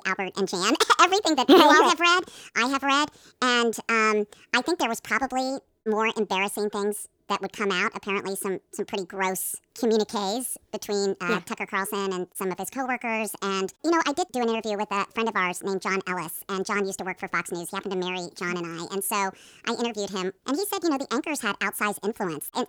Albert, and Jan. Everything that you all right. have read, I have read, and um, I think there was probably more embarrassing things that would come out. Apparently, some some pretty gross communiques between uh, yeah. tucker carlson and some of his coworkers and you know i did do an interview with a friend of ours named john ellis and john used to work for fox news he happened to marry john and i and so i interviewed him and he said you know the anchors had outsized influence and